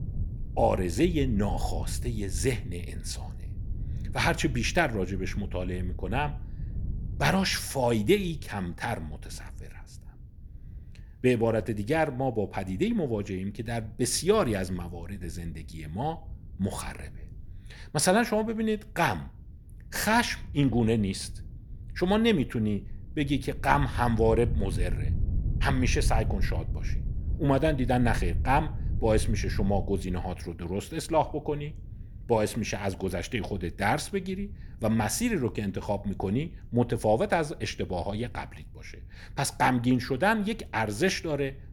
آرزه ناخواسته ذهن انسانه و هرچه بیشتر راجبش مطالعه میکنم براش فایده ای کمتر متصور هستم به عبارت دیگر ما با پدیده مواجهیم که در بسیاری از موارد زندگی ما مخربه مثلا شما ببینید غم خشم این گونه نیست شما نمیتونی بگی که غم همواره مزره همیشه سعی کن شاد باشی اومدن دیدن نخیر غم باعث میشه شما گزینه ها رو درست اصلاح بکنی باعث میشه از گذشته خود درس بگیری و مسیری رو که انتخاب میکنی متفاوت از اشتباه های قبلیت باشه پس غمگین شدن یک ارزش داره